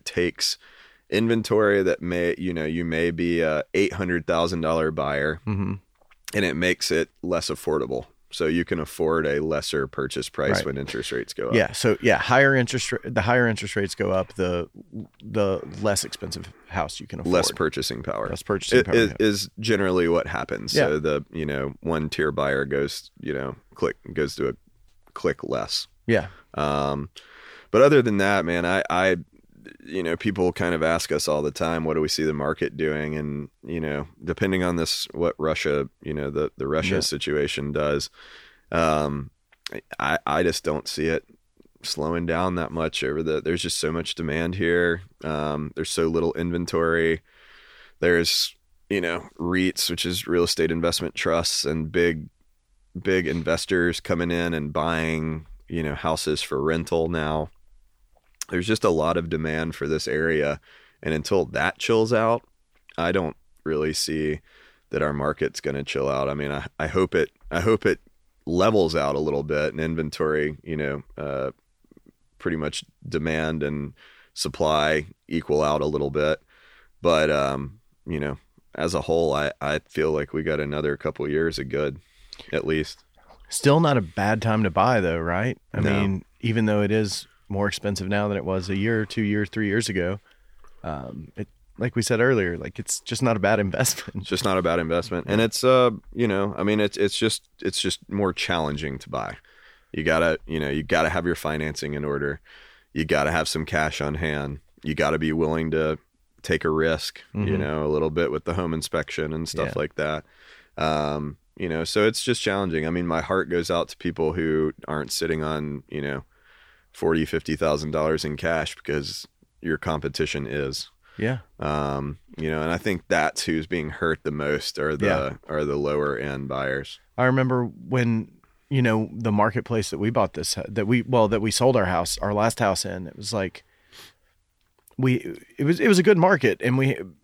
takes inventory that may you know you may be a eight hundred thousand dollar buyer mm-hmm. and it makes it less affordable so you can afford a lesser purchase price right. when interest rates go up yeah so yeah higher interest the higher interest rates go up the the less expensive house you can afford less purchasing power less purchasing it, power is, is generally what happens yeah. so the you know one tier buyer goes you know click goes to a click less yeah um but other than that man i i you know, people kind of ask us all the time, what do we see the market doing? And, you know, depending on this what Russia, you know, the the Russia yeah. situation does, um I I just don't see it slowing down that much over the there's just so much demand here. Um there's so little inventory. There's, you know, REITs, which is real estate investment trusts and big big investors coming in and buying, you know, houses for rental now. There's just a lot of demand for this area, and until that chills out, I don't really see that our market's going to chill out. I mean, I, I hope it I hope it levels out a little bit, and inventory, you know, uh, pretty much demand and supply equal out a little bit. But um, you know, as a whole, I I feel like we got another couple years of good, at least. Still not a bad time to buy, though, right? I no. mean, even though it is more expensive now than it was a year or two years, three years ago. Um, it like we said earlier, like it's just not a bad investment. It's just not a bad investment. And yeah. it's uh, you know, I mean it's it's just it's just more challenging to buy. You gotta, you know, you gotta have your financing in order. You gotta have some cash on hand. You gotta be willing to take a risk, mm-hmm. you know, a little bit with the home inspection and stuff yeah. like that. Um, you know, so it's just challenging. I mean my heart goes out to people who aren't sitting on, you know, Forty, fifty thousand dollars in cash because your competition is. Yeah. Um, you know, and I think that's who's being hurt the most are the yeah. are the lower end buyers. I remember when, you know, the marketplace that we bought this that we well, that we sold our house, our last house in, it was like we it was it was a good market and